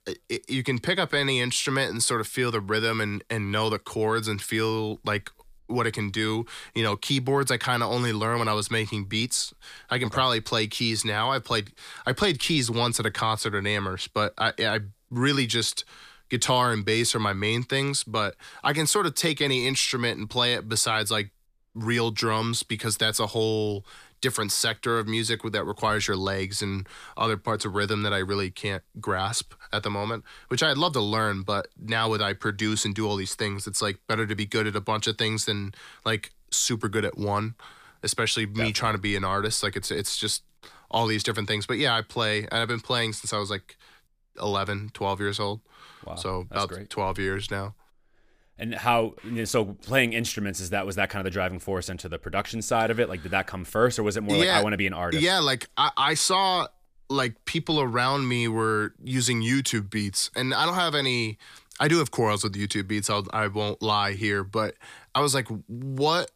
it, you can pick up any instrument and sort of feel the rhythm and, and know the chords and feel like what it can do. You know, keyboards I kind of only learned when I was making beats. I can right. probably play keys now. I played I played keys once at a concert in Amherst, but I I really just Guitar and bass are my main things but I can sort of take any instrument and play it besides like real drums because that's a whole different sector of music that requires your legs and other parts of rhythm that I really can't grasp at the moment which I'd love to learn but now with I produce and do all these things it's like better to be good at a bunch of things than like super good at one especially Definitely. me trying to be an artist like it's it's just all these different things but yeah I play and I've been playing since I was like 11, 12 years old. Wow, So about that's great. 12 years now. And how, so playing instruments, is that, was that kind of the driving force into the production side of it? Like, did that come first or was it more yeah, like, I want to be an artist? Yeah, like I, I saw like people around me were using YouTube beats and I don't have any, I do have quarrels with YouTube beats. I'll, I won't lie here, but I was like, what